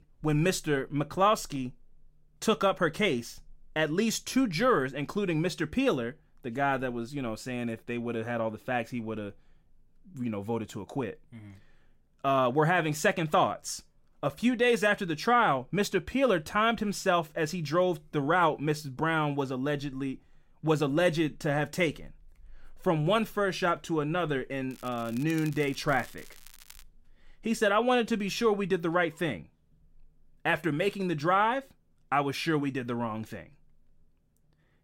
when Mr. McCloskey Took up her case. At least two jurors, including Mr. Peeler, the guy that was, you know, saying if they would have had all the facts, he would have, you know, voted to acquit, mm-hmm. uh, were having second thoughts. A few days after the trial, Mr. Peeler timed himself as he drove the route Mrs. Brown was allegedly was alleged to have taken from one first shop to another in uh, noonday traffic. He said, "I wanted to be sure we did the right thing." After making the drive. I was sure we did the wrong thing.